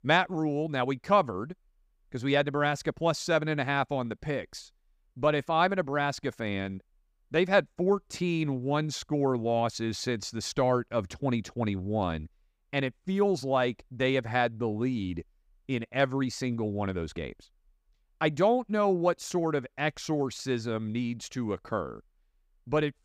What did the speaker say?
Matt Rule now we covered because we had Nebraska plus seven and a half on the picks but if I'm a Nebraska fan they've had 14 one score losses since the start of 2021 and it feels like they have had the lead in every single one of those games I don't know what sort of exorcism needs to occur, but it